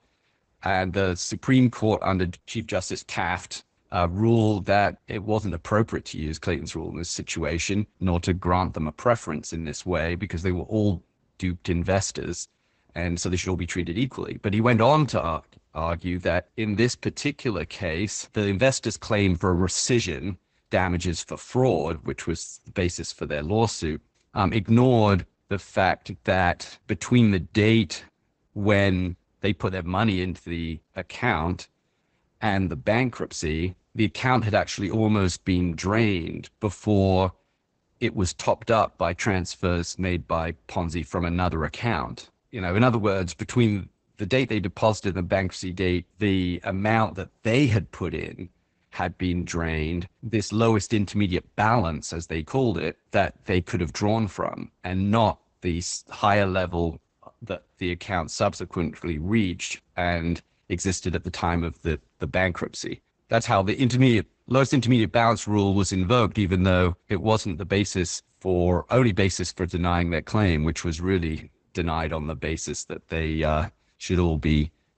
And the Supreme Court under Chief Justice Taft a uh, rule that it wasn't appropriate to use Clayton's rule in this situation, nor to grant them a preference in this way, because they were all duped investors, and so they should all be treated equally. But he went on to ar- argue that in this particular case, the investors' claim for rescission, damages for fraud, which was the basis for their lawsuit, um, ignored the fact that between the date when they put their money into the account and the bankruptcy... The account had actually almost been drained before it was topped up by transfers made by Ponzi from another account. You know, in other words, between the date they deposited and the bankruptcy date, the amount that they had put in had been drained, this lowest intermediate balance, as they called it, that they could have drawn from, and not the higher level that the account subsequently reached and existed at the time of the, the bankruptcy. That's how the intermediate, lowest intermediate balance rule was invoked, even though it wasn't the basis for only basis for denying that claim, which was really denied on the basis that they uh, should all be